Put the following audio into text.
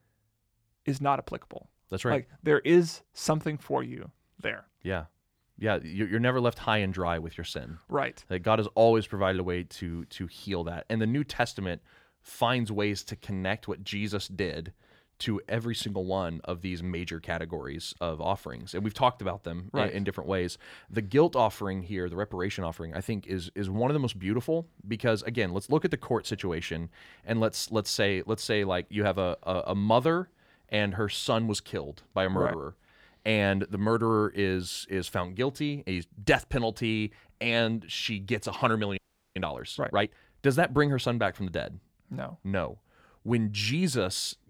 is not applicable. That's right. Like there is something for you there. Yeah yeah you're never left high and dry with your sin right like god has always provided a way to to heal that and the new testament finds ways to connect what jesus did to every single one of these major categories of offerings and we've talked about them right. in, in different ways the guilt offering here the reparation offering i think is is one of the most beautiful because again let's look at the court situation and let's let's say let's say like you have a, a mother and her son was killed by a murderer right and the murderer is is found guilty a death penalty and she gets a hundred million dollars right right does that bring her son back from the dead no no when jesus